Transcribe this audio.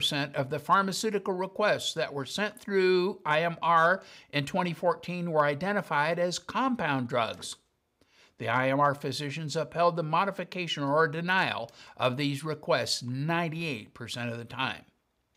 of the pharmaceutical requests that were sent through IMR in 2014 were identified as compound drugs. The IMR physicians upheld the modification or denial of these requests 98% of the time.